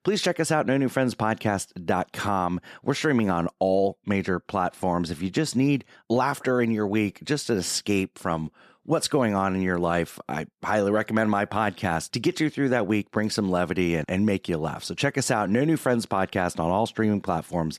please check us out no new friends we're streaming on all major platforms if you just need laughter in your week just an escape from What's going on in your life? I highly recommend my podcast to get you through that week, bring some levity and, and make you laugh. So check us out. No new friends podcast on all streaming platforms.